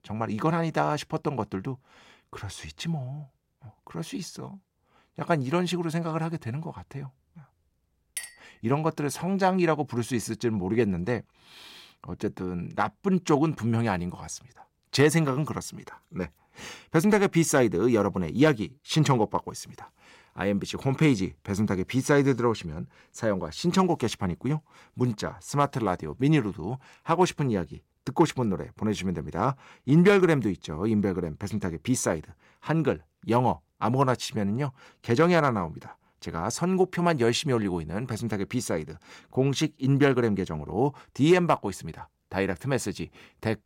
정말 이건 아니다 싶었던 것들도 그럴 수 있지 뭐 그럴 수 있어. 약간 이런 식으로 생각을 하게 되는 것 같아요. 이런 것들을 성장이라고 부를 수 있을지는 모르겠는데 어쨌든 나쁜 쪽은 분명히 아닌 것 같습니다. 제 생각은 그렇습니다. 네, 배승탁의 비사이드 여러분의 이야기 신청곡 받고 있습니다. IMBC 홈페이지 배승탁의 비사이드 들어오시면 사용과 신청곡 게시판 있고요. 문자, 스마트 라디오, 미니루도 하고 싶은 이야기 듣고 싶은 노래 보내주시면 됩니다. 인별그램도 있죠. 인별그램, 배승탁의 비사이드, 한글, 영어. 아무거나 치면요. 은 계정이 하나 나옵니다. 제가 선고표만 열심히 올리고 있는 배승탁의비사이드 공식 인별그램 계정으로 DM 받고 있습니다. 다이렉트 메시지,